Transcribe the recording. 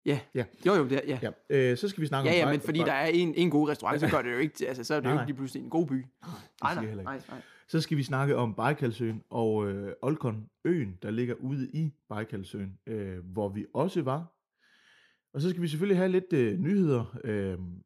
Ja, ja. Jo jo det, ja. så skal vi snakke om Ja, men fordi der er en en god restaurant, så gør det jo ikke, så er det jo ikke pludselig en god by. Nej. Nej, nej. Så skal vi snakke om Baikalsøen og eh øh, der ligger ude i Baikalsøen, øh, hvor vi også var. Og så skal vi selvfølgelig have lidt øh, nyheder,